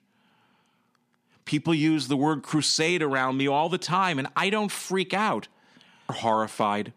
People use the word crusade around me all the time, and I don't freak out or horrified.